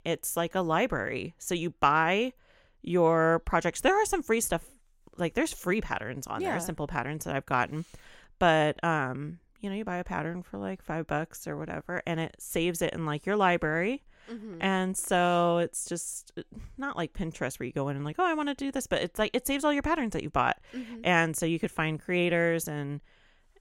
it's like a library so you buy your projects there are some free stuff like there's free patterns on yeah. there simple patterns that i've gotten but um you know you buy a pattern for like 5 bucks or whatever and it saves it in like your library mm-hmm. and so it's just not like pinterest where you go in and like oh i want to do this but it's like it saves all your patterns that you bought mm-hmm. and so you could find creators and